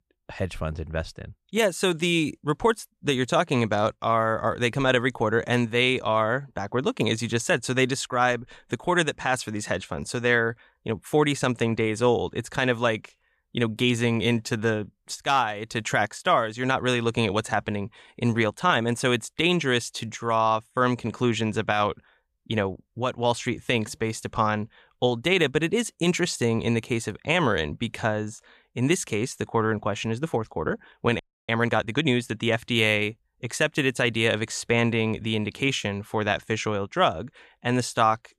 Hedge funds invest in yeah. So the reports that you're talking about are, are they come out every quarter and they are backward looking, as you just said. So they describe the quarter that passed for these hedge funds. So they're you know forty something days old. It's kind of like you know gazing into the sky to track stars. You're not really looking at what's happening in real time, and so it's dangerous to draw firm conclusions about you know what Wall Street thinks based upon old data. But it is interesting in the case of amarin because. In this case, the quarter in question is the fourth quarter when Ameren got the good news that the FDA accepted its idea of expanding the indication for that fish oil drug and the stock